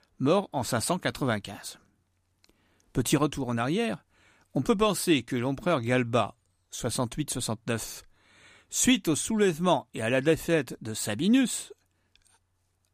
mort en 595. Petit retour en arrière, on peut penser que l'empereur Galba, 68-69, suite au soulèvement et à la défaite de Sabinus